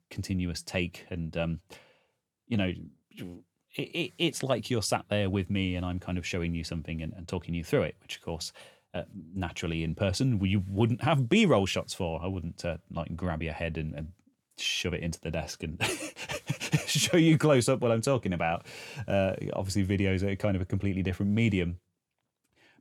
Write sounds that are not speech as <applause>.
continuous take. And, um, you know, it, it, it's like you're sat there with me and I'm kind of showing you something and, and talking you through it, which, of course, uh, naturally in person, you wouldn't have B roll shots for. I wouldn't uh, like grab your head and, and shove it into the desk and <laughs> show you close up what I'm talking about. Uh, obviously, videos are kind of a completely different medium.